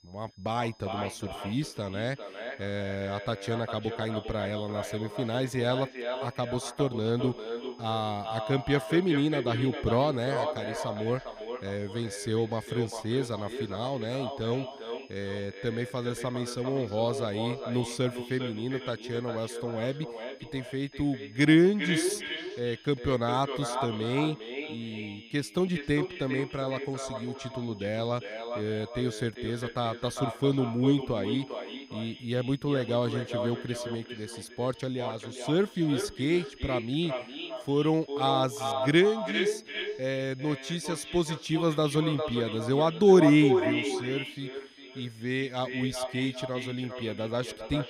É, uma baita de uma surfista né é, a Tatiana acabou caindo para ela nas semifinais e ela acabou se tornando a, a campeã feminina da Rio Pro né a Carissa Moore é, venceu uma francesa na final né então é, também fazer essa menção honrosa aí no surf feminino, Tatiana Weston Webb, que tem feito grandes é, campeonatos também. E questão de tempo também para ela conseguir o título dela, é, tenho certeza, tá, tá surfando muito aí e, e é muito legal a gente ver o crescimento desse esporte. Aliás, o surf e o skate, para mim, foram as grandes é, notícias positivas das Olimpíadas. Eu adorei ver o surf. E ver a, o skate nas Olimpíadas. Acho que tem